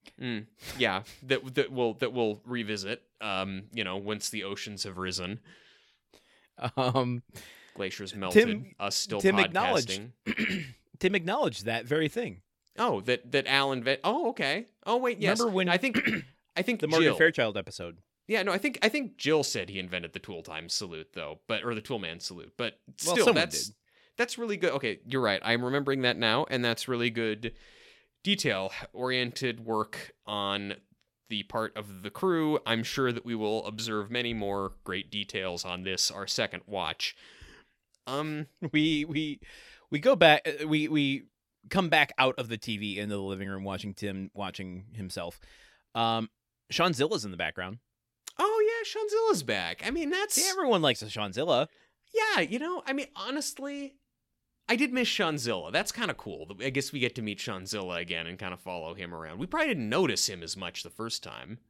mm, yeah, that, that, we'll, that we'll revisit. Um, you know, once the oceans have risen, um, glaciers melted. Tim, us still. Tim podcasting. Acknowledged, Tim acknowledged that very thing. Oh, that that Alan invented. Oh, okay. Oh, wait. Yes. Remember when I think I think the Mario Fairchild episode. Yeah, no. I think I think Jill said he invented the Tool Time salute, though, but or the Tool Man salute. But well, still, that's did. That's really good. Okay, you're right. I'm remembering that now, and that's really good detail-oriented work on the part of the crew. I'm sure that we will observe many more great details on this. Our second watch. Um, we we we go back. Uh, we we. Come back out of the TV into the living room watching Tim, watching himself. Um, Sean Zilla's in the background. Oh, yeah, Sean Zilla's back. I mean, that's. Yeah, everyone likes Sean Zilla. Yeah, you know, I mean, honestly, I did miss Sean Zilla. That's kind of cool. I guess we get to meet Sean Zilla again and kind of follow him around. We probably didn't notice him as much the first time.